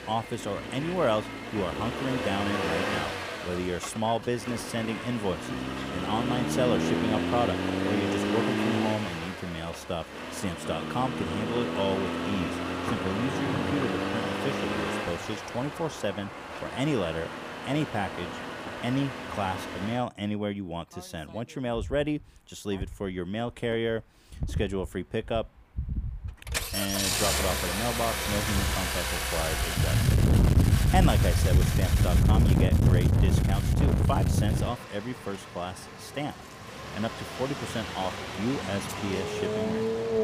office, or anywhere else you are hunkering down in right now. Whether you're a small business sending invoices, an online seller shipping a product, or you're just working from home and need to mail stuff, stamps.com can handle it all with ease. Simply use your computer to print official U.S. postage 24 7 for any letter, any package. Any class of mail anywhere you want to send. Once your mail is ready, just leave it for your mail carrier, schedule a free pickup, and drop it off at a mailbox. No human contact required. It's that simple. And like I said, with stamps.com, you get great discounts too. Five cents off every first class stamp and up to 40% off USPS shipping rates.